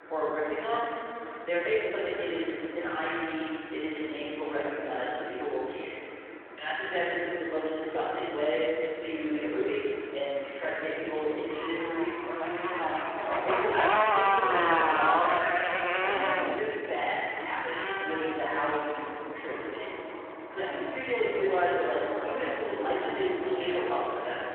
or riffing on they are made because like it is an ip it is a name people recognize so people will see it and i think that is the most disgusting way to make a movie and to try to get people interested in your movie it, because I, I think it garners a lot of like i think something really bad happened with the halloween trilogy because I think studios realized that, like, even if people didn't like them, they would still show up for them.